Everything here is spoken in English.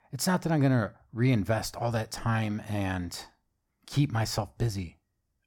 it's not that I'm going to reinvest all that time and keep myself busy.